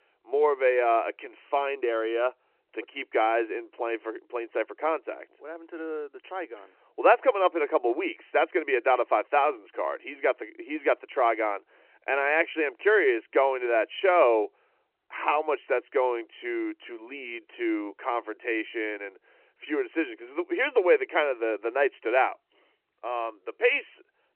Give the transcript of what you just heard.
more of a, uh, a confined area. To keep guys in plain, for plain sight for contact. What happened to the the Trigon? Well, that's coming up in a couple weeks. That's going to be a of Five Thousands card. He's got the he's got the Trigon, and I actually am curious going to that show how much that's going to to lead to confrontation and fewer decisions. Because here's the way the kind of the, the night stood out. Um The pace